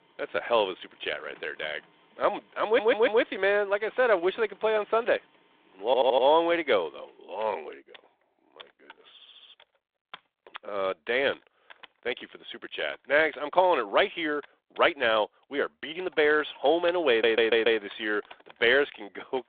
that's a hell of a super chat right there, Dag. I'm I'm with you, man. Like I said, I wish they could play on Sunday. Long way to go, though. Long way to go. My goodness, uh, Dan. Thank you for the super chat, Max. I'm calling it right here right now we are beating the bears home and away this year the bears can go